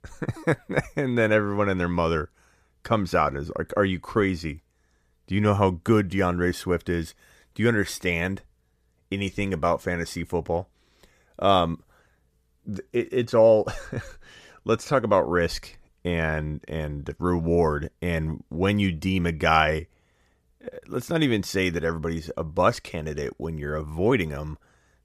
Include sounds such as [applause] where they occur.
[laughs] and then everyone and their mother comes out as like, "Are you crazy? Do you know how good DeAndre Swift is? Do you understand?" Anything about fantasy football? Um, it, it's all. [laughs] let's talk about risk and and reward, and when you deem a guy. Let's not even say that everybody's a bus candidate. When you're avoiding them,